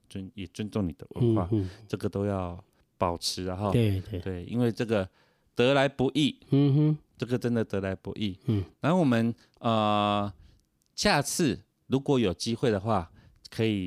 尊，也尊重你的文化，嗯、这个都要保持，然后，对对对，因为这个得来不易，嗯哼，这个真的得来不易，嗯，然后我们呃，下次如果有机会的话，可以